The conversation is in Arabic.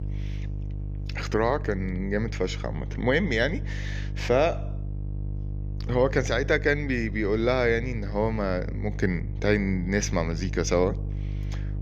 اختراع كان جامد فشخ عامة المهم يعني ف هو كان ساعتها كان بيقول لها يعني ان هو ممكن تعالي نسمع مزيكا سوا